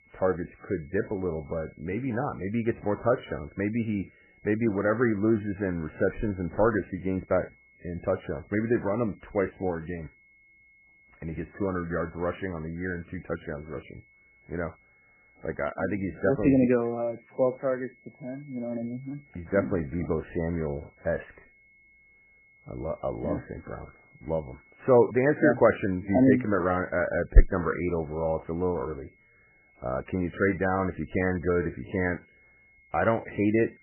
targets could dip a little, but maybe not. Maybe he gets more touchdowns. Maybe he, maybe whatever he loses in receptions and targets, he gains back in touchdowns. Maybe they run him twice more a game, and he gets 200 yards rushing on the year and two touchdowns rushing. You know, like I, I think he's definitely going to de- go uh, 12 targets to 10. You know what I mean? He's definitely Debo Samuel esque. I, lo- I love I yeah. love St. Brown love them so to answer yeah. your question do you I take mean, him at round uh, at pick number eight overall it's a little early uh, can you trade down if you can good if you can't i don't hate it